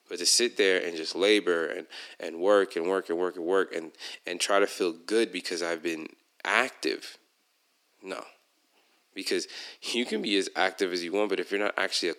But to sit there and just labor and, and work and work and work and work and, and try to feel good because I've been active. No. Because you can be as active as you want, but if you're not actually